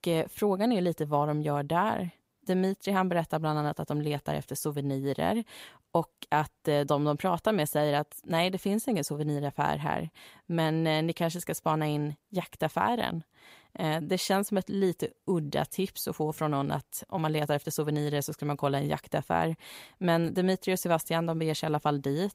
frågan är lite vad de gör där. Dimitri, han berättar bland annat att de letar efter souvenirer och att de de pratar med säger att nej det finns ingen souveniraffär här men ni kanske ska spana in jaktaffären. Det känns som ett lite udda tips att få från någon att om man man letar efter souvenirer så ska man kolla en jaktaffär. Men Dimitri och Sebastian beger sig i alla fall